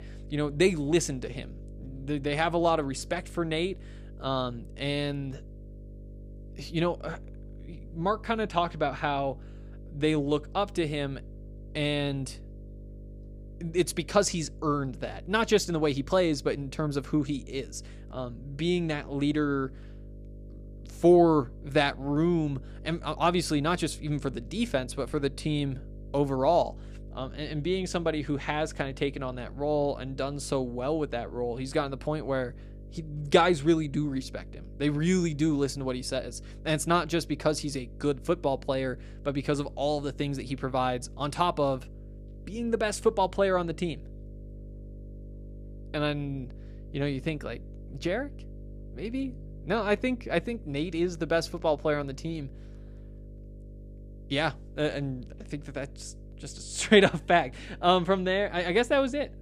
you know they listen to him they have a lot of respect for nate Um, and you know mark kind of talked about how they look up to him and it's because he's earned that not just in the way he plays but in terms of who he is um, being that leader for that room and obviously not just even for the defense but for the team overall um, and being somebody who has kind of taken on that role and done so well with that role, he's gotten to the point where he guys really do respect him. They really do listen to what he says. And it's not just because he's a good football player, but because of all the things that he provides on top of being the best football player on the team. And then, you know, you think like Jarek, maybe no, I think, I think Nate is the best football player on the team. Yeah. Uh, and I think that that's, just a straight off bag. Um, From there, I, I guess that was it.